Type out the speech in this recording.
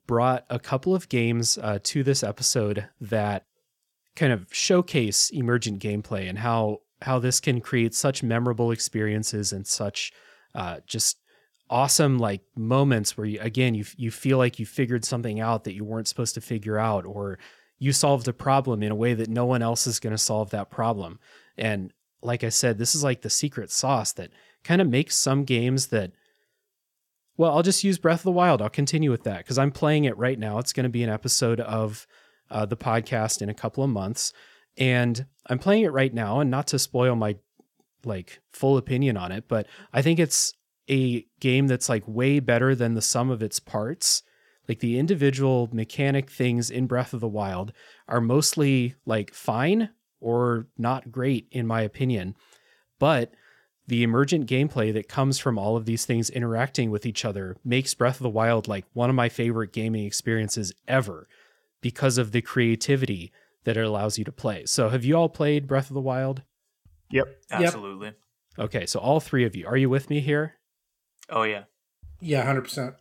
brought a couple of games uh, to this episode that kind of showcase emergent gameplay and how how this can create such memorable experiences and such uh, just awesome like moments where you, again you, f- you feel like you figured something out that you weren't supposed to figure out or you solved a problem in a way that no one else is going to solve that problem and like I said this is like the secret sauce that kind of makes some games that well i'll just use breath of the wild i'll continue with that because i'm playing it right now it's going to be an episode of uh, the podcast in a couple of months and i'm playing it right now and not to spoil my like full opinion on it but i think it's a game that's like way better than the sum of its parts like the individual mechanic things in breath of the wild are mostly like fine or not great in my opinion but the emergent gameplay that comes from all of these things interacting with each other makes breath of the wild like one of my favorite gaming experiences ever because of the creativity that it allows you to play. So have you all played Breath of the Wild? Yep, yep. absolutely. Okay, so all three of you, are you with me here? Oh yeah. Yeah,